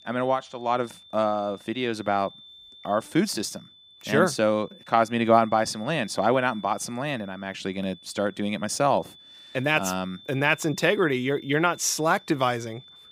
I mean, I watched a lot of uh, videos about our food system. Sure. And so it caused me to go out and buy some land. So I went out and bought some land, and I'm actually going to start doing it myself. And that's um, and that's integrity. You're, you're not slack divising